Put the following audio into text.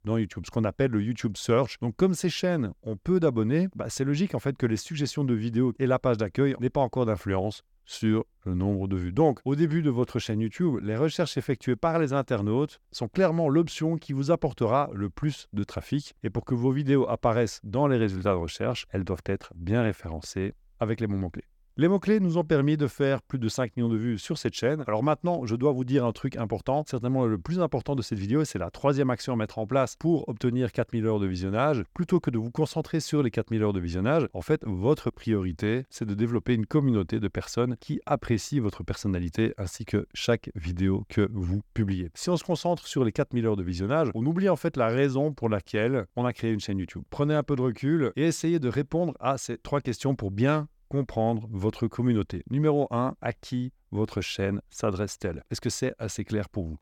dans YouTube, ce qu'on appelle le YouTube Search. Donc, comme ces chaînes ont peu d'abonnés, bah c'est logique en fait que les suggestions de vidéos et la page d'accueil n'aient pas encore d'influence sur le nombre de vues. Donc au début de votre chaîne YouTube, les recherches effectuées par les internautes sont clairement l'option qui vous apportera le plus de trafic. Et pour que vos vidéos apparaissent dans les résultats de recherche, elles doivent être bien référencées avec les mots-clés. Les mots-clés nous ont permis de faire plus de 5 millions de vues sur cette chaîne. Alors maintenant, je dois vous dire un truc important, certainement le plus important de cette vidéo, et c'est la troisième action à mettre en place pour obtenir 4000 heures de visionnage. Plutôt que de vous concentrer sur les 4000 heures de visionnage, en fait, votre priorité, c'est de développer une communauté de personnes qui apprécient votre personnalité ainsi que chaque vidéo que vous publiez. Si on se concentre sur les 4000 heures de visionnage, on oublie en fait la raison pour laquelle on a créé une chaîne YouTube. Prenez un peu de recul et essayez de répondre à ces trois questions pour bien... Comprendre votre communauté. Numéro 1, à qui votre chaîne s'adresse-t-elle Est-ce que c'est assez clair pour vous